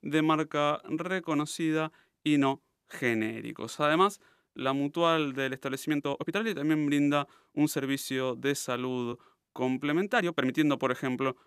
de marca reconocida y no genéricos. Además, la mutual del establecimiento hospitalario también brinda un servicio de salud complementario, permitiendo por ejemplo